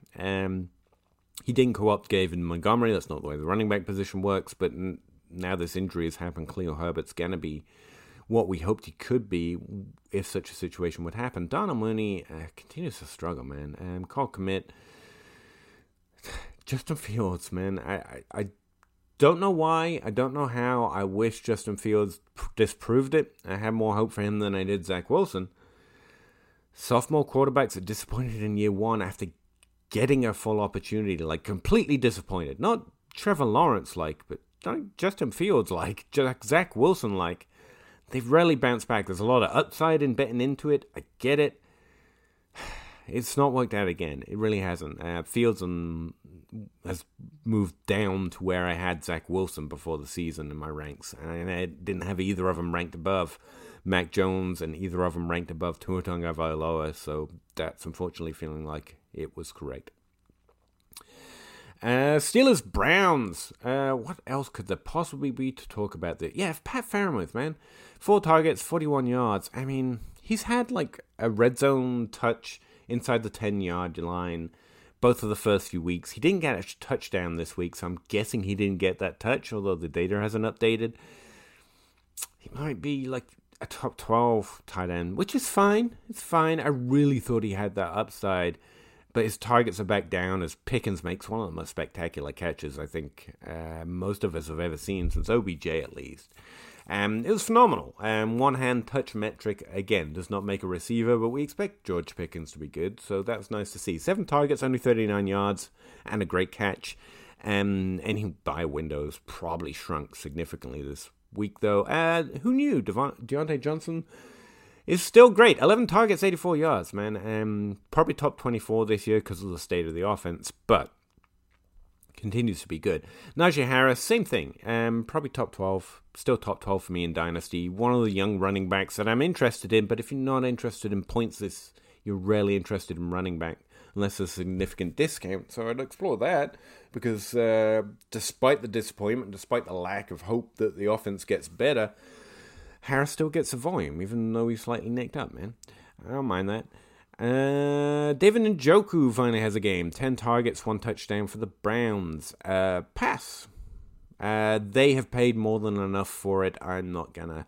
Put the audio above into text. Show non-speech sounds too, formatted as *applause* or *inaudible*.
um, he didn't co-opt Gavin Montgomery. That's not the way the running back position works. But n- now this injury has happened. Cleo Herbert's going to be what we hoped he could be if such a situation would happen. Donal Mooney uh, continues to struggle, man. and um, call commit. *sighs* Justin Fields, man. I, I I don't know why. I don't know how. I wish Justin Fields p- disproved it. I had more hope for him than I did Zach Wilson. Sophomore quarterbacks are disappointed in year one after getting a full opportunity, like completely disappointed. Not Trevor Lawrence like, but Justin Fields like, Zach Wilson like. They've rarely bounced back. There's a lot of upside in betting into it. I get it. It's not worked out again. It really hasn't. Uh, Fields has moved down to where I had Zach Wilson before the season in my ranks, and I didn't have either of them ranked above. Mac Jones and either of them ranked above Tuatonga Violoa, so that's unfortunately feeling like it was correct. Uh, Steelers Browns. Uh, what else could there possibly be to talk about there? Yeah, Pat Faramuth, man. Four targets, 41 yards. I mean, he's had like a red zone touch inside the 10 yard line both of the first few weeks. He didn't get a touchdown this week, so I'm guessing he didn't get that touch, although the data hasn't updated. He might be like. A top 12 tight end, which is fine. it's fine. I really thought he had that upside, but his targets are back down as Pickens makes one of the most spectacular catches I think uh, most of us have ever seen since OBj at least. Um, it was phenomenal. Um, one hand touch metric again does not make a receiver, but we expect George Pickens to be good, so that's nice to see. Seven targets, only 39 yards, and a great catch, um, and any by windows probably shrunk significantly this week though uh who knew Devant- Deontay Johnson is still great 11 targets 84 yards man um probably top 24 this year because of the state of the offense but continues to be good Najee Harris same thing um probably top 12 still top 12 for me in dynasty one of the young running backs that I'm interested in but if you're not interested in points this you're rarely interested in running back Unless a significant discount, so I'd explore that because uh, despite the disappointment, despite the lack of hope that the offense gets better, Harris still gets a volume, even though he's slightly nicked up, man. I don't mind that. Uh, David Njoku finally has a game. 10 targets, one touchdown for the Browns. Uh, pass. Uh, they have paid more than enough for it. I'm not going to